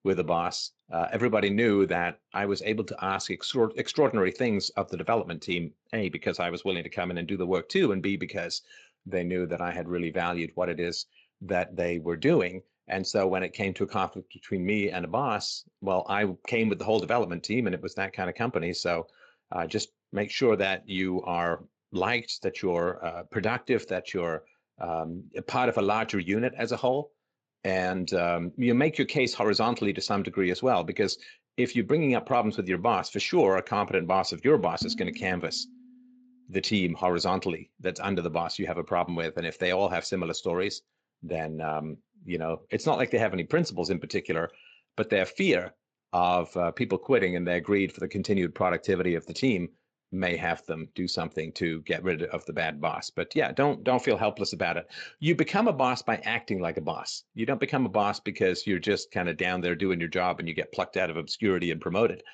with a boss. Uh, everybody knew that I was able to ask extra- extraordinary things of the development team. A, because I was willing to come in and do the work too. And B, because they knew that I had really valued what it is that they were doing. And so when it came to a conflict between me and a boss, well, I came with the whole development team and it was that kind of company. So uh, just make sure that you are liked, that you're uh, productive, that you're um, a part of a larger unit as a whole. And um, you make your case horizontally to some degree as well, because if you're bringing up problems with your boss, for sure a competent boss of your boss is going to canvas the team horizontally that's under the boss you have a problem with. And if they all have similar stories, then, um, you know, it's not like they have any principles in particular, but their fear of uh, people quitting and their greed for the continued productivity of the team. May have them do something to get rid of the bad boss, but yeah, don't don't feel helpless about it. You become a boss by acting like a boss. You don't become a boss because you're just kind of down there doing your job and you get plucked out of obscurity and promoted.